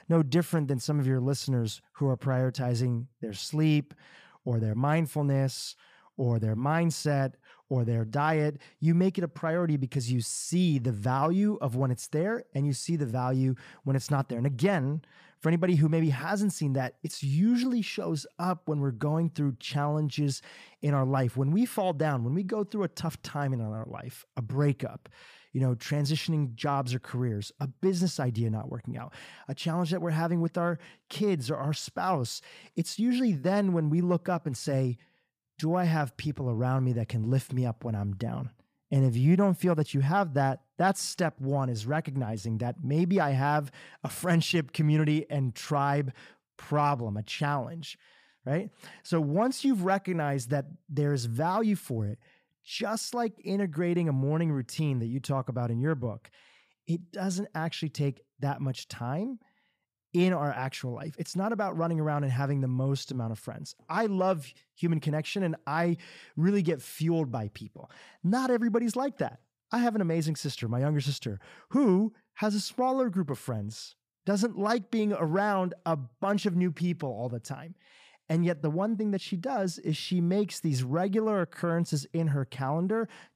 No different than some of your listeners who are prioritizing their sleep or their mindfulness or their mindset or their diet. You make it a priority because you see the value of when it's there and you see the value when it's not there. And again, for anybody who maybe hasn't seen that, it usually shows up when we're going through challenges in our life. When we fall down, when we go through a tough time in our life, a breakup, you know, transitioning jobs or careers, a business idea not working out, a challenge that we're having with our kids or our spouse. It's usually then when we look up and say, "Do I have people around me that can lift me up when I'm down?" and if you don't feel that you have that that's step one is recognizing that maybe i have a friendship community and tribe problem a challenge right so once you've recognized that there's value for it just like integrating a morning routine that you talk about in your book it doesn't actually take that much time in our actual life, it's not about running around and having the most amount of friends. I love human connection and I really get fueled by people. Not everybody's like that. I have an amazing sister, my younger sister, who has a smaller group of friends, doesn't like being around a bunch of new people all the time. And yet, the one thing that she does is she makes these regular occurrences in her calendar